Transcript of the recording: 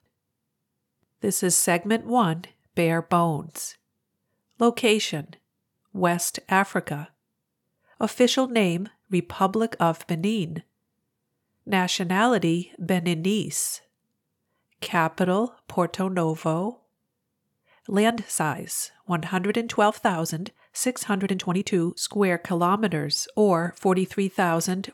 This is Segment 1 Bare Bones. Location West Africa. Official name Republic of Benin. Nationality Beninese. Capital Porto Novo. Land size 112,622 square kilometers or